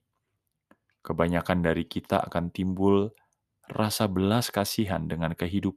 Kebanyakan dari kita akan timbul rasa belas kasihan dengan